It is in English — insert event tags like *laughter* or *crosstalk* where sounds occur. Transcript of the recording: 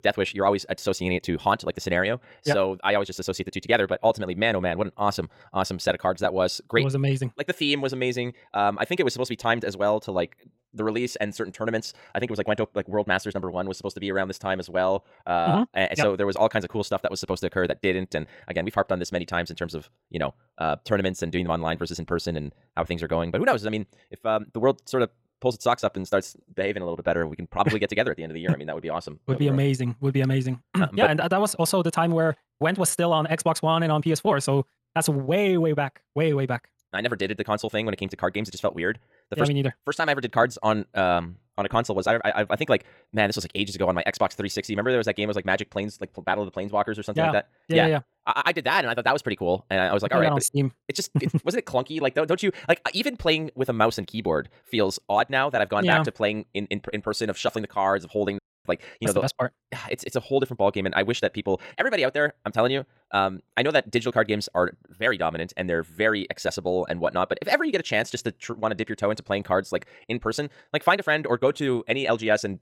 Deathwish, you're always associating it to haunt, like the scenario. Yeah. So I always just associate the two together, but ultimately, man oh man, what an awesome, awesome set of cards that was. Great It was amazing. Like the theme was amazing. Um, I think it was supposed to be timed as well to like the release and certain tournaments. I think it was like Wento like World Masters number one was supposed to be around this time as well. Uh, uh-huh. and so yep. there was all kinds of cool stuff that was supposed to occur that didn't. And again, we've harped on this many times in terms of you know, uh, tournaments and doing them online versus in person and how things are going. But who knows? I mean, if um, the world sort of pulls its socks up and starts behaving a little bit better, we can probably *laughs* get together at the end of the year. I mean, that would be awesome, would Don't be amazing, grow. would be amazing. *clears throat* um, yeah, but- and uh, that was also the time where. Went was still on Xbox One and on PS4, so that's way, way back, way, way back. I never did it, the console thing when it came to card games. It just felt weird. The yeah, first me neither. first time I ever did cards on um, on a console was I, I I think like man, this was like ages ago on my Xbox 360. Remember there was that game? It was like Magic Planes, like Battle of the Planeswalkers or something yeah. like that. Yeah, yeah, yeah. yeah. I, I did that, and I thought that was pretty cool. And I, I was like, I all right. That on but it, Steam. It's just, it, wasn't it clunky? Like, don't don't you like even playing with a mouse and keyboard feels odd now that I've gone yeah. back to playing in in in person of shuffling the cards of holding them of like you What's know the, the best part. It's it's a whole different ballgame, and I wish that people, everybody out there, I'm telling you, um, I know that digital card games are very dominant and they're very accessible and whatnot but if ever you get a chance just to tr- want to dip your toe into playing cards like in person like find a friend or go to any lgs and